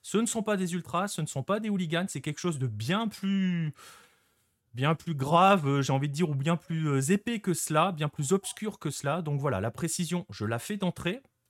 ce ne sont pas des ultras, ce ne sont pas des hooligans, c'est quelque chose de bien plus, bien plus grave, j'ai envie de dire, ou bien plus épais que cela, bien plus obscur que cela. Donc voilà, la précision, je la fais d'entrée.